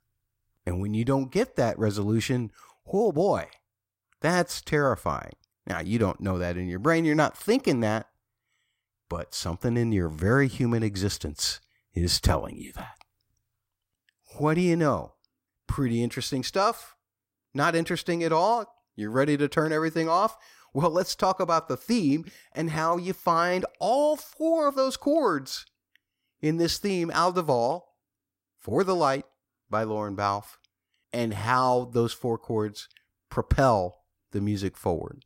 And when you don't get that resolution, oh boy, that's terrifying. Now, you don't know that in your brain. You're not thinking that. But something in your very human existence is telling you that. What do you know? Pretty interesting stuff. Not interesting at all. You're ready to turn everything off? Well, let's talk about the theme and how you find all four of those chords in this theme, Deval, For the Light by Lauren Balf, and how those four chords propel the music forward.